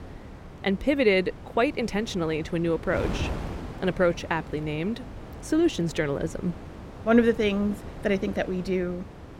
And pivoted quite intentionally to a new approach, an approach aptly named solutions journalism. One of the things that I think that we do